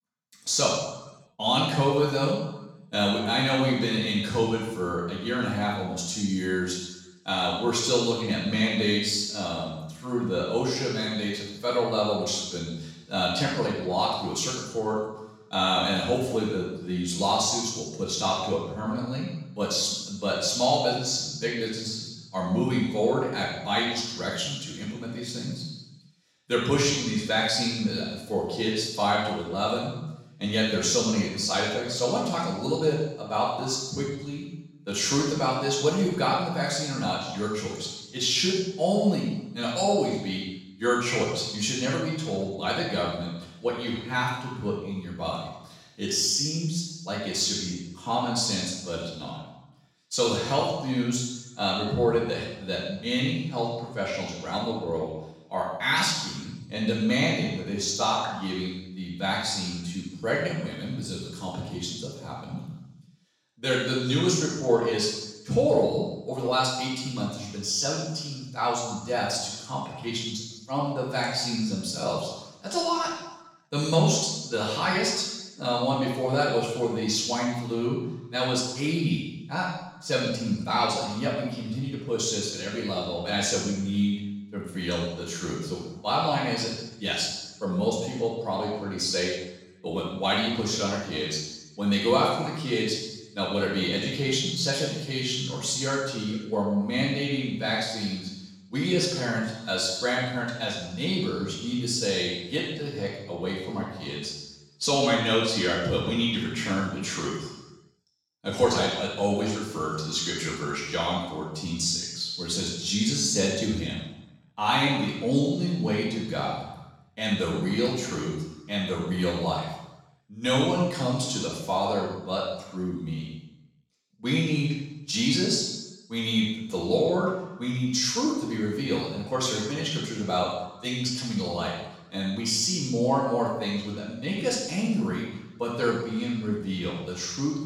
so on covid though uh, we, i know we've been in covid for a year and a half almost two years uh, we're still looking at mandates um, through the OSHA mandates at the federal level, which has been uh, temporarily blocked through a circuit court. Uh, and hopefully the, these lawsuits will put a stop to it permanently. but but small businesses and big businesses are moving forward at Biden's direction to implement these things. They're pushing these vaccine for kids 5 to 11 and yet there's so many side effects. So I want to talk a little bit about this quickly. The truth about this, whether you've gotten the vaccine or not, it's your choice. It should only and always be your choice. You should never be told by the government what you have to put in your body. It seems like it should be common sense, but it's not. So, the health news uh, reported that, that many health professionals around the world are asking and demanding that they stop giving the vaccine to pregnant women because of the complications that have happened. They're, the newest report is total over the last 18 months, there's been 17,000 deaths to complications from the vaccines themselves. That's a lot. The most, the highest uh, one before that was for the swine flu. That was 80, not 17,000. And yet we continue to push this at every level. And I said, we need to reveal the truth. So, bottom line is that, yes, for most people, probably pretty safe. But when, why do you push it on our kids? When they go after the kids, now, whether it be education, sex education, or CRT, or mandating vaccines, we as parents, as grandparents, as neighbors need to say, get the heck away from our kids. So, on my notes here, I put, we need to return to truth. Of course, I always refer to the scripture verse, John 14, 6, where it says, Jesus said to him, I am the only way to God and the real truth and the real life no one comes to the father but through me we need jesus we need the lord we need truth to be revealed and of course there's many scriptures about things coming to light and we see more and more things that make us angry but they're being revealed the truth